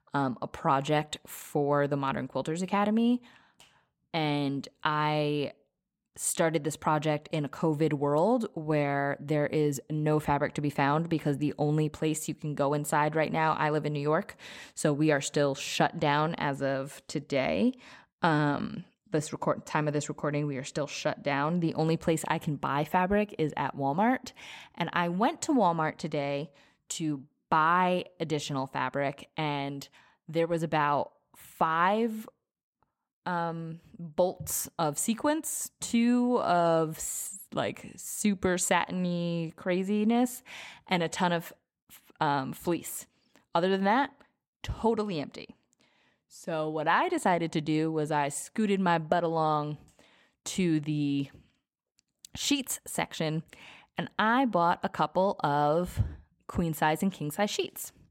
um a project for the Modern Quilters Academy, and I started this project in a COVID world where there is no fabric to be found because the only place you can go inside right now. I live in New York, so we are still shut down as of today. Um this record time of this recording, we are still shut down. The only place I can buy fabric is at Walmart and I went to Walmart today to buy additional fabric and there was about five um, bolts of sequence, two of like super satiny craziness and a ton of um, fleece. Other than that, totally empty. So, what I decided to do was, I scooted my butt along to the sheets section and I bought a couple of queen size and king size sheets.